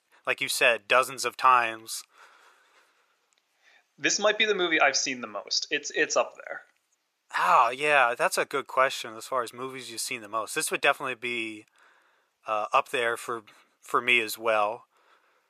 like you said, dozens of times. This might be the movie I've seen the most. It's, it's up there. Oh yeah. That's a good question. As far as movies you've seen the most, this would definitely be, uh, up there for, for me as well.